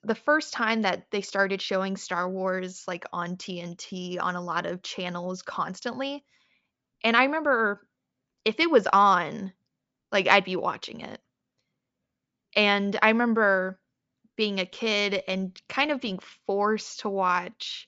the first time that they started showing Star Wars like on TNT on a lot of channels constantly. And I remember if it was on, like I'd be watching it. And I remember being a kid and kind of being forced to watch.